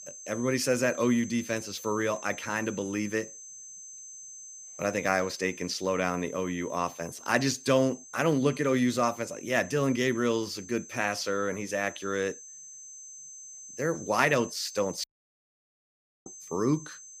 everybody says that OU defense is for real, I kind of believe it. But I think Iowa State can slow down the OU offense. I just don't – I don't look at OU's offense like, yeah, Dylan Gabriel's a good passer and he's accurate. Their wideouts don't Farouk,